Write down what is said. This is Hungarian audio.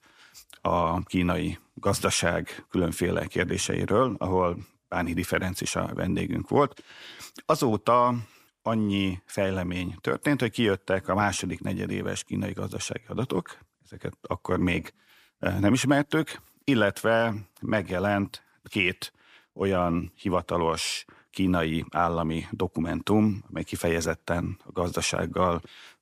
a kínai gazdaság különféle kérdéseiről, ahol Báni Differenc is a vendégünk volt. Azóta annyi fejlemény történt, hogy kijöttek a második negyedéves kínai gazdasági adatok ezeket akkor még nem ismertük, illetve megjelent két olyan hivatalos kínai állami dokumentum, amely kifejezetten a gazdasággal